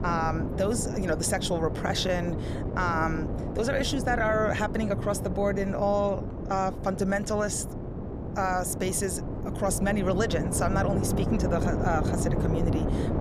um, those, you know, the sexual repression. Um, those are issues that are happening across the board in all uh, fundamentalist uh, spaces across many religions. So I'm not only speaking to the uh, Hasidic community,